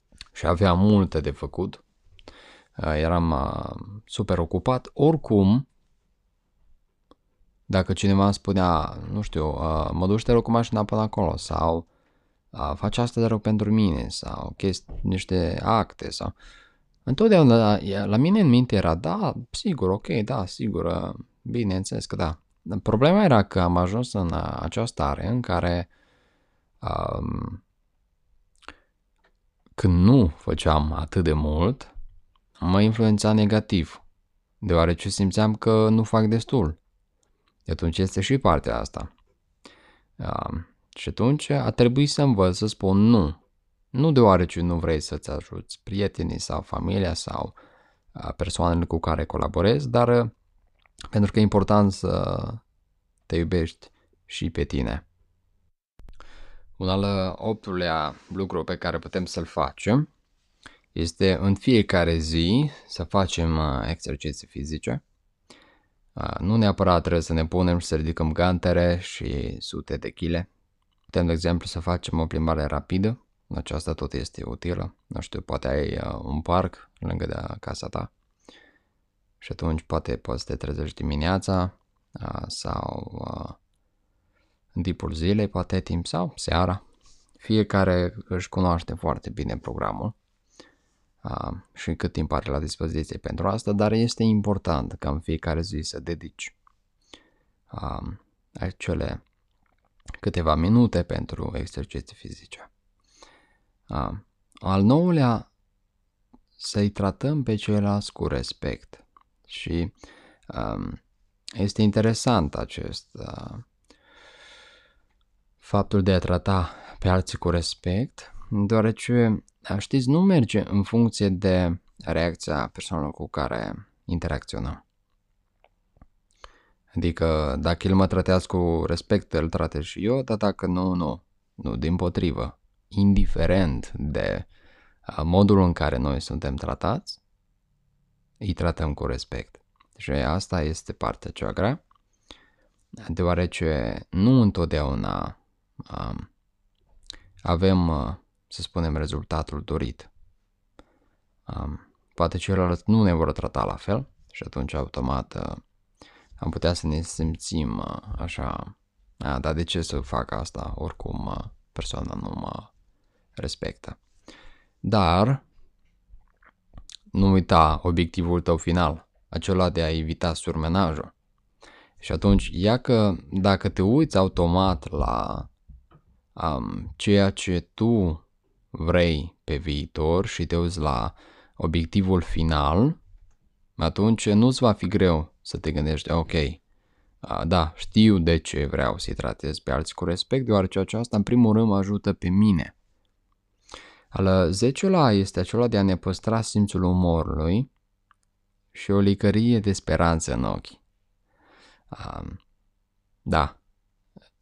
și aveam multe de făcut, a, eram a, super ocupat, oricum, dacă cineva spunea, nu știu, a, mă duci te mașina până acolo sau a, face asta de o pentru mine sau chestii, niște acte sau... Întotdeauna la, la mine în minte era, da, sigur, ok, da, sigur, a, Bineînțeles că da. Problema era că am ajuns în această stare în care, um, când nu făceam atât de mult, mă influența negativ, deoarece simțeam că nu fac destul. Atunci este și partea asta. Um, și atunci a trebuit să învăț, să spun nu. Nu deoarece nu vrei să-ți ajuți prietenii sau familia sau persoanele cu care colaborezi, dar pentru că e important să te iubești și pe tine. Un al optulea lucru pe care putem să-l facem este în fiecare zi să facem exerciții fizice. Nu neapărat trebuie să ne punem și să ridicăm gantere și sute de chile. Putem, de exemplu, să facem o plimbare rapidă. Aceasta tot este utilă. Nu știu, poate ai un parc lângă de casa ta și atunci poate poți să te trezești dimineața sau în timpul zilei, poate timp sau seara. Fiecare își cunoaște foarte bine programul și cât timp are la dispoziție pentru asta, dar este important ca în fiecare zi să dedici acele câteva minute pentru exerciții fizice. Al nouălea, să-i tratăm pe ceilalți cu respect. Și um, este interesant acest uh, faptul de a trata pe alții cu respect, deoarece, știți, nu merge în funcție de reacția persoanelor cu care interacționăm. Adică, dacă el mă tratează cu respect, îl tratez și eu, dar dacă nu, nu. nu, nu din potrivă, indiferent de uh, modul în care noi suntem tratați îi tratăm cu respect. Și asta este partea cea grea, deoarece nu întotdeauna am, avem, să spunem, rezultatul dorit. Am, poate celălalt nu ne vor trata la fel și atunci automat am putea să ne simțim așa, da, dar de ce să fac asta? Oricum persoana nu mă respectă. Dar, nu uita obiectivul tău final, acela de a evita surmenajul. Și atunci, ia că dacă te uiți automat la um, ceea ce tu vrei pe viitor și te uiți la obiectivul final, atunci nu-ți va fi greu să te gândești, ok, uh, da, știu de ce vreau să-i tratez pe alții cu respect, deoarece aceasta în primul rând ajută pe mine. Al A este acela de a ne păstra simțul umorului și o licărie de speranță în ochi. Da,